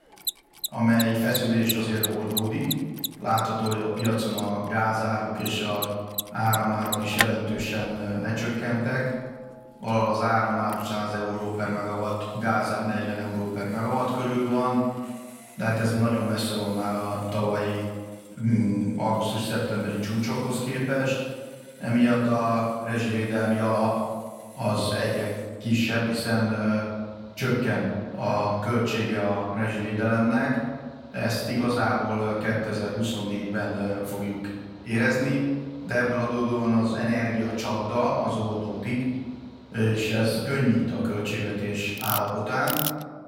amely feszülés azért oldódik. Látható, hogy a piacon a gázárak és az áramárak is jelentősen lecsökkentek. Valahol az ára már 100 euró per megawatt, gázár 40 euró per megawatt körül van. De hát ez nagyon messze van már a tavalyi augusztus-szeptemberi csúcsokhoz képest. Emiatt a rezsivédelmi alap az egyre Kisebb, hiszen ö, csökken a költsége a rezsivédelemnek, ezt igazából 2024-ben ö, fogjuk érezni, de ebből adódóan az energia csapda az oldódik, és ez könnyít a költségvetés állapotán.